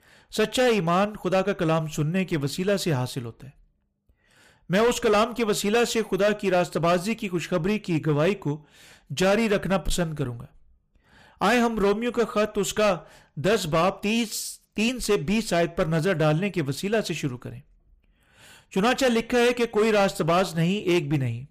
سچا ایمان خدا کا کلام سننے کے وسیلہ سے حاصل ہوتا ہے میں اس کلام کے وسیلہ سے خدا کی راست بازی کی خوشخبری کی گواہی کو جاری رکھنا پسند کروں گا آئے ہم رومیو کا خط اس کا دس باپ تیس تین سے بیس آیت پر نظر ڈالنے کے وسیلہ سے شروع کریں چنانچہ لکھا ہے کہ کوئی راستباز باز نہیں ایک بھی نہیں